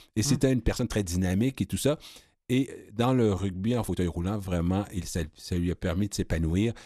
et c'était hein? une personne très dynamique et tout ça. Et dans le rugby, en fauteuil roulant, vraiment, il ça lui a permis de s'épanouir,